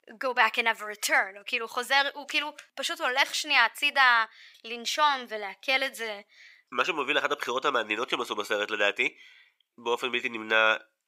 Go Back and Never Return, הוא כאילו חוזר, הוא כאילו פשוט הולך שנייה הצידה לנשום ולעכל את זה. מה שמוביל לאחת הבחירות המעניינות שהם עשו בסרט לדעתי, באופן ביטי נמנה...